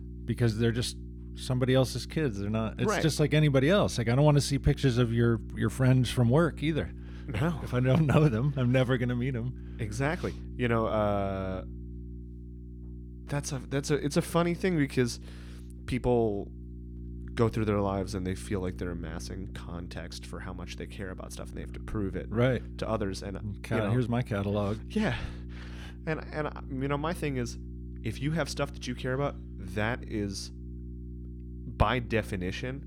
because they're just Somebody else's kids they're not it's right. just like anybody else like I don't want to see pictures of your your friends from work either no, if I don't know them, I'm never going to meet them exactly you know uh that's a that's a it's a funny thing because people go through their lives and they feel like they're amassing context for how much they care about stuff and they have to prove it right to others and, and you know, know, here's my catalog yeah and and you know my thing is if you have stuff that you care about, that is. By definition,